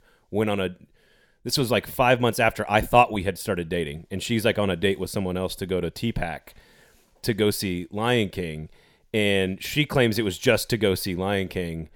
went on a this was like 5 months after i thought we had started dating and she's like on a date with someone else to go to tpac to go see lion king and she claims it was just to go see lion king